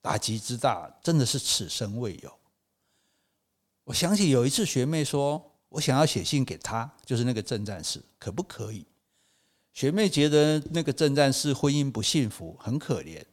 打击之大，真的是此生未有。我想起有一次学妹说，我想要写信给他，就是那个郑战士，可不可以？学妹觉得那个郑战士婚姻不幸福，很可怜